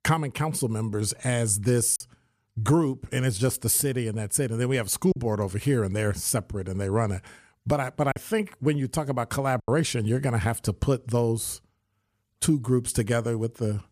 common council members as this group and it's just the city and that's it and then we have school board over here and they're separate and they run it but I, but I think when you talk about collaboration you're going to have to put those two groups together with the